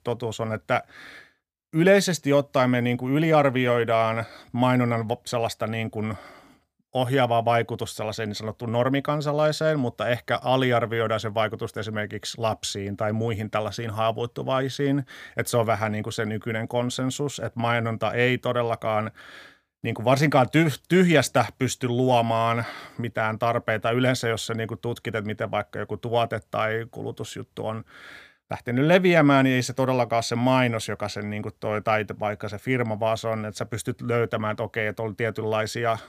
totuus on, että yleisesti ottaen me niin kuin yliarvioidaan mainonnan niin kuin ohjaavaa vaikutusta niin sanottuun normikansalaiseen, mutta ehkä aliarvioidaan sen vaikutusta esimerkiksi lapsiin tai muihin tällaisiin haavoittuvaisiin, että se on vähän niin kuin se nykyinen konsensus, että mainonta ei todellakaan niin kuin varsinkaan tyhjästä pysty luomaan mitään tarpeita yleensä, jos sä niin kuin tutkit, että miten vaikka joku tuote tai kulutusjuttu on lähtenyt leviämään, niin ei se todellakaan ole se mainos, joka se niin kuin toi, tai vaikka se firma vaan se on, että sä pystyt löytämään, että, okei, että on tietynlaisia